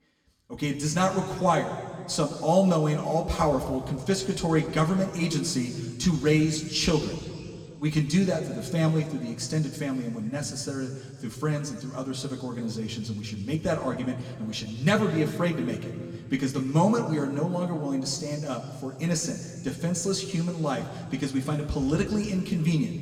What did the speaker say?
okay it does not require some all-knowing all-powerful confiscatory government agency to raise children. we can do that through the family through the extended family and when necessary through friends and through other civic organizations and we should make that argument and we should never be afraid to make it because the moment we are no longer willing to stand up for innocent defenseless human life because we find it politically inconvenient